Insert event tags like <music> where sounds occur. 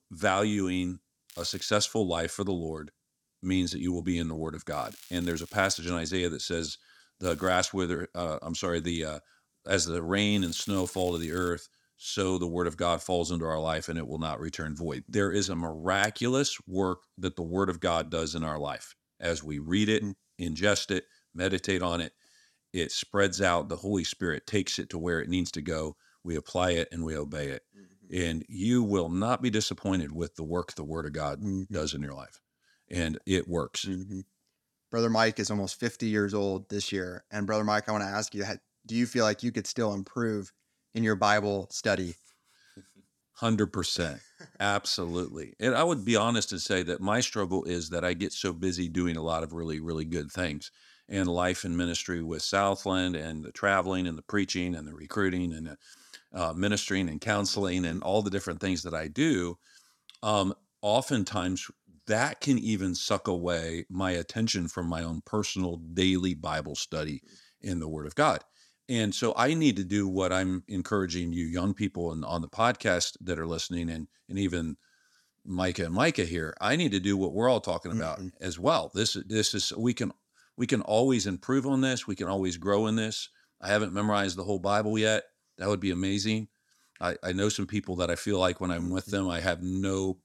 valuing a successful life for the Lord means that you will be in the Word of God. And there's a passage in Isaiah that says, "The grass wither, uh, I'm sorry, the uh, as the rain and snow fall to the earth, so the Word of God falls into our life, and it will not return void." There is a miraculous work that the Word of God does in our life as we read it, ingest it, meditate on it. It spreads out, the Holy Spirit takes it to where it needs to go. We apply it and we obey it. Mm-hmm. And you will not be disappointed with the work the Word of God mm-hmm. does in your life. And it works. Mm-hmm. Brother Mike is almost 50 years old this year. And Brother Mike, I wanna ask you do you feel like you could still improve in your Bible study? <laughs> 100%. Absolutely. <laughs> and I would be honest and say that my struggle is that I get so busy doing a lot of really, really good things. And life and ministry with Southland, and the traveling and the preaching and the recruiting and the uh, ministering and counseling and all the different things that I do, um, oftentimes that can even suck away my attention from my own personal daily Bible study in the Word of God. And so I need to do what I'm encouraging you, young people, and on the podcast that are listening, and and even Micah and Micah here. I need to do what we're all talking mm-hmm. about as well. This this is we can we can always improve on this we can always grow in this i haven't memorized the whole bible yet that would be amazing i, I know some people that i feel like when i'm mm-hmm. with them i have no